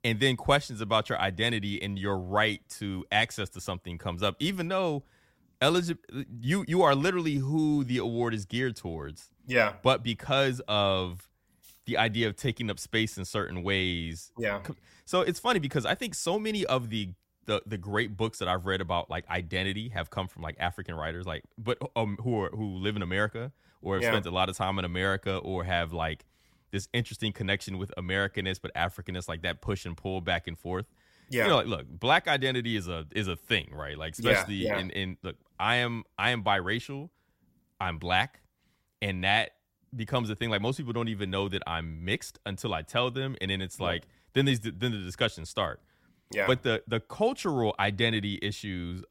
and then questions about your identity and your right to access to something comes up even though elig- you you are literally who the award is geared towards yeah but because of the idea of taking up space in certain ways yeah so it's funny because i think so many of the the, the great books that i've read about like identity have come from like african writers like but um, who are, who live in america or have yeah. spent a lot of time in America or have like this interesting connection with Americanist but Africanist, like that push and pull back and forth. Yeah. You know, like, look, black identity is a is a thing, right? Like especially yeah. Yeah. In, in look, I am I am biracial, I'm black, and that becomes a thing. Like most people don't even know that I'm mixed until I tell them. And then it's yeah. like then these then the discussions start. Yeah. But the the cultural identity issues